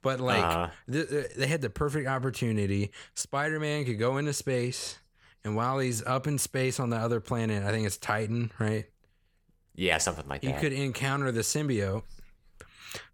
But like, uh-huh. th- they had the perfect opportunity. Spider-Man could go into space. And while he's up in space on the other planet, I think it's Titan, right? Yeah, something like he that. He could encounter the symbiote.